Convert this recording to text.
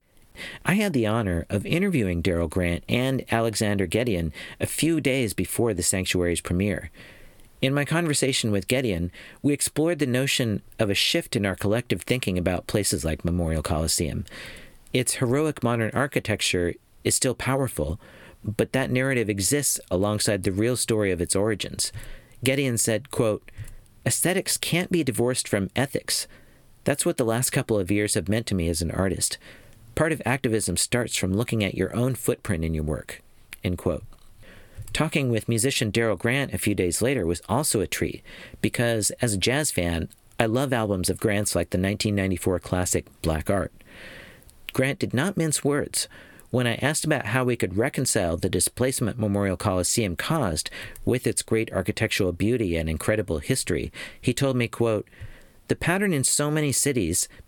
I had the honor of interviewing Daryl Grant and Alexander Gedeon a few days before the Sanctuary's premiere. In my conversation with Gedeon, we explored the notion of a shift in our collective thinking about places like Memorial Coliseum. Its heroic modern architecture is still powerful but that narrative exists alongside the real story of its origins gedeon said quote aesthetics can't be divorced from ethics that's what the last couple of years have meant to me as an artist part of activism starts from looking at your own footprint in your work End quote. talking with musician daryl grant a few days later was also a treat because as a jazz fan i love albums of grants like the 1994 classic black art grant did not mince words. When I asked about how we could reconcile the displacement Memorial Coliseum caused with its great architectural beauty and incredible history, he told me, quote, The pattern in so many cities